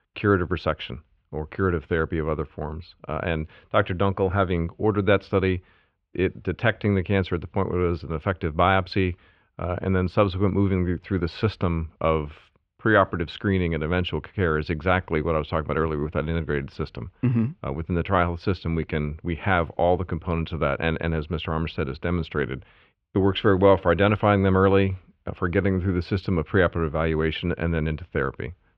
curative resection or curative therapy of other forms. Uh, and Doctor Dunkel, having ordered that study it Detecting the cancer at the point where it was an effective biopsy, uh, and then subsequent moving through the system of preoperative screening and eventual care is exactly what I was talking about earlier with that integrated system. Mm-hmm. Uh, within the trial system, we can we have all the components of that. And, and as Mr. Armistead has demonstrated, it works very well for identifying them early, for getting through the system of preoperative evaluation, and then into therapy.